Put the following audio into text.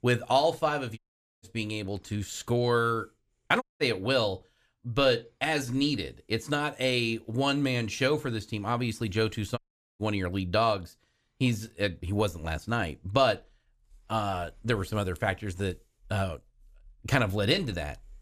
with all five of guys being able to score i don't say it will but as needed, it's not a one man show for this team. Obviously, Joe Toussaint's one of your lead dogs. He's He wasn't last night, but uh, there were some other factors that uh, kind of led into that.